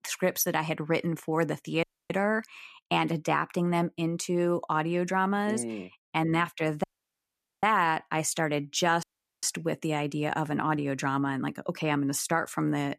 scripts that I had written for the theater and adapting them into audio dramas mm-hmm. and after that, I started just with the idea of an audio drama and like, okay, I'm gonna start from